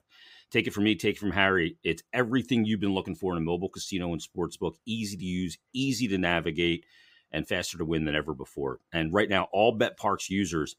take it from me take it from harry it's everything you've been looking for in a mobile casino and sportsbook easy to use easy to navigate and faster to win than ever before and right now all bet parks users